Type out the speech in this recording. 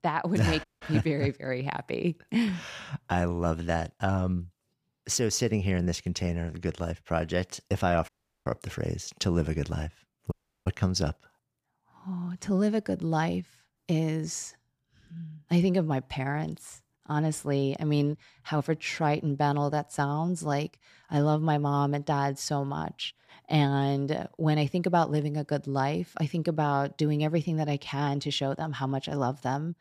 that would make me very very happy i love that um so, sitting here in this container of the Good Life Project, if I offer up the phrase to live a good life, what comes up? Oh, to live a good life is, I think of my parents, honestly. I mean, however trite and banal that sounds, like I love my mom and dad so much. And when I think about living a good life, I think about doing everything that I can to show them how much I love them,